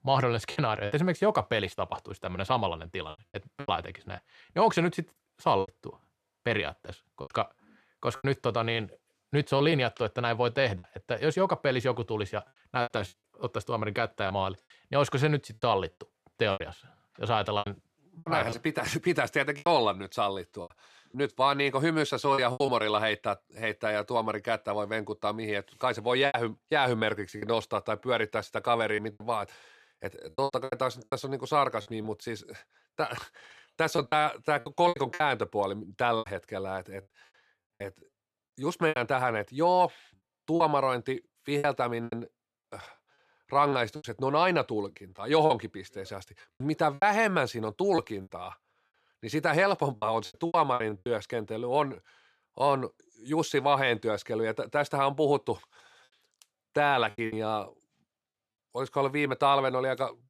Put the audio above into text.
mahdollinen skenaario, että esimerkiksi joka pelissä tapahtuisi tämmöinen samanlainen tilanne, että pelaatekin näin, niin onko se nyt sitten sallittua periaatteessa, koska, koska nyt, tota niin, nyt, se on linjattu, että näin voi tehdä, että jos joka pelissä joku tulisi ja näyttäisi, ottaisi tuomarin käyttäjämaali, niin olisiko se nyt sitten sallittu teoriassa, jos ajatellaan no, Näinhän se pitäisi, pitäisi, tietenkin olla nyt sallittua. Nyt vaan niin hymyssä soi ja huumorilla heittää, heittää ja tuomari kättä voi venkuttaa mihin. Että kai se voi jäähy, jäähymerkiksikin nostaa tai pyörittää sitä kaveria, miten vaan. Että totta kai taas tässä on niin sarkasmi, mutta siis tä, tässä on tämä, tämä kolikon kääntöpuoli tällä hetkellä, että et, et just mennään tähän, että joo, tuomarointi, viheltäminen, rangaistukset, ne on aina tulkintaa johonkin pisteeseen asti, mutta mitä vähemmän siinä on tulkintaa, niin sitä helpompaa on se tuomarin työskentely, on, on Jussi se vaheentyöskely ja tästähän on puhuttu täälläkin ja Olisiko ollut viime talven, oli aika